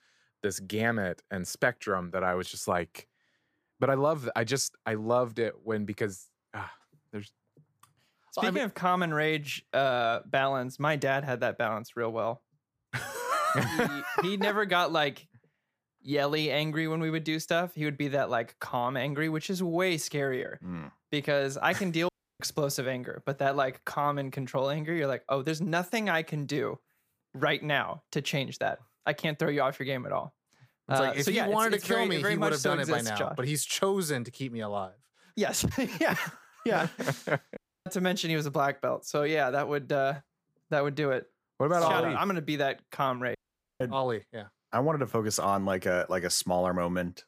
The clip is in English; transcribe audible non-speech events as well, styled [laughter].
this gamut and spectrum that i was just like but i love i just i loved it when because ah, there's speaking well, of common rage uh, balance my dad had that balance real well [laughs] he, he never got like yelly angry when we would do stuff. He would be that like calm angry, which is way scarier mm. because I can deal explosive anger, but that like calm and control anger, you're like, Oh, there's nothing I can do right now to change that. I can't throw you off your game at all. Like, uh, if so he yeah, wanted it's, to it's kill very, me, he would have so done exists, it by now. Josh. But he's chosen to keep me alive. Yes. [laughs] yeah. Yeah. [laughs] Not to mention he was a black belt. So yeah, that would uh that would do it. What about Ollie? Out, I'm going to be that comrade? wanted like Ollie. Yeah, I wanted to focus on like a like a smaller moment,